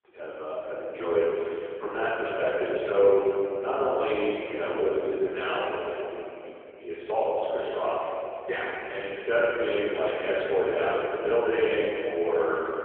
have uh, have enjoyed from that perspective so not only you know was is it now you know he he he assaults Chris Rock, yeah, and instead of being like escorted out of the building or